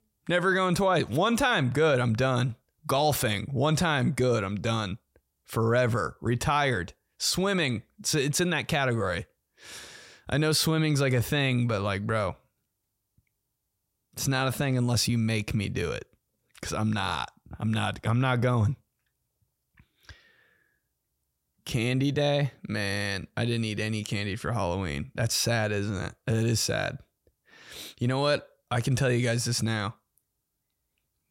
never going twice one time good i'm done golfing one time good i'm done forever retired swimming it's, it's in that category i know swimming's like a thing but like bro it's not a thing unless you make me do it because i'm not i'm not i'm not going candy day man i didn't eat any candy for halloween that's sad isn't it it is sad you know what i can tell you guys this now